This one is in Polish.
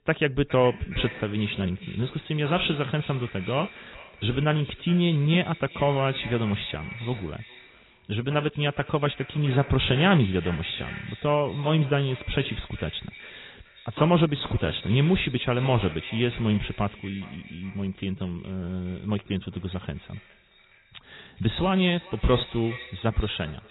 tak jakby to przedstawienie się na LinkedIn w związku z tym ja zawsze zachęcam do tego żeby na LinkedInie nie atakować wiadomościami w ogóle żeby nawet nie atakować takimi zaproszeniami z wiadomościami bo to moim zdaniem jest przeciwskuteczne a co może być skuteczne nie musi być ale może być i jest w moim przypadku i, i, i moim klientom yy, moich klientów tego zachęcam wysłanie po prostu zaproszenia